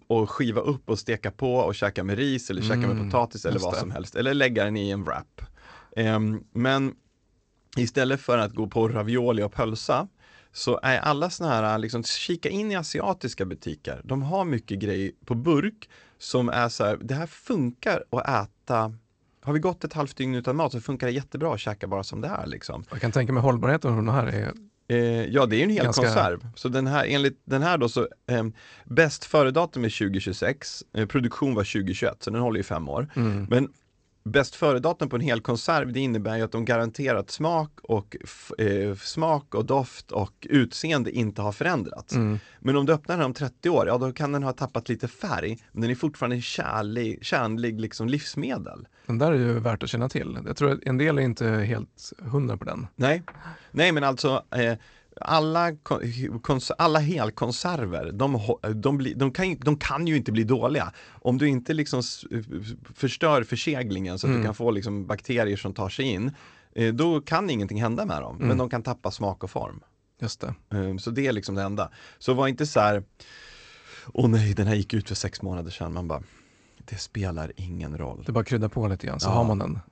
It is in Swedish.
att skiva upp och steka på och käka med ris eller mm. käka med potatis mm. eller vad just som det. helst. Eller lägga den i en wrap. Um, men istället för att gå på ravioli och pölsa så är alla sådana här, liksom, kika in i asiatiska butiker, de har mycket grej på burk som är såhär, det här funkar att äta, har vi gått ett halvt dygn utan mat så funkar det jättebra att käka bara som det här liksom. Jag kan tänka mig hållbarheten på den här. Är eh, ja, det är ju en hel ganska... konserv. Så den här enligt den här då så, eh, bäst före datum är 2026, eh, produktion var 2021, så den håller i fem år. Mm. men Bäst före på en hel konserv det innebär ju att de garanterat smak och, f- eh, smak och doft och utseende inte har förändrats. Mm. Men om du öppnar den om 30 år, ja då kan den ha tappat lite färg, men den är fortfarande en kärlig, kärnlig liksom, livsmedel. Den där är ju värt att känna till. Jag tror att en del är inte helt hundra på den. Nej, Nej men alltså eh, alla, alla helkonserver, de, de, de, kan, de kan ju inte bli dåliga. Om du inte liksom förstör förseglingen så att mm. du kan få liksom bakterier som tar sig in, då kan ingenting hända med dem. Mm. Men de kan tappa smak och form. Just det. Så det är liksom det enda. Så var inte så här, åh oh nej den här gick ut för sex månader sedan. Man bara, det spelar ingen roll. Det bara krydda på lite grann så ja, har man den.